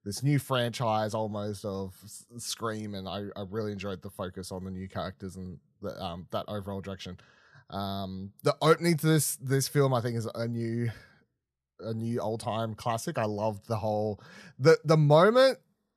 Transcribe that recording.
this new franchise almost of Scream, and I, I really enjoyed the focus on the new characters and the, um, that overall direction. Um the opening to this this film I think is a new a new old time classic. I loved the whole the the moment